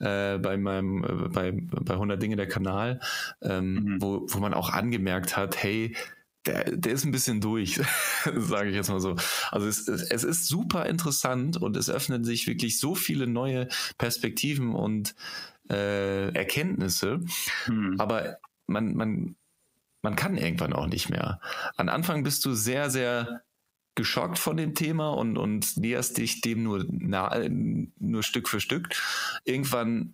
bei, meinem, äh, bei, bei 100 Dinge der Kanal, ähm, mhm. wo, wo man auch angemerkt hat, hey, der, der ist ein bisschen durch, sage ich jetzt mal so. Also es, es ist super interessant und es öffnet sich wirklich so viele neue Perspektiven und äh, Erkenntnisse. Hm. Aber man, man, man kann irgendwann auch nicht mehr. Am Anfang bist du sehr, sehr geschockt von dem Thema und, und näherst dich dem nur, na, nur Stück für Stück. Irgendwann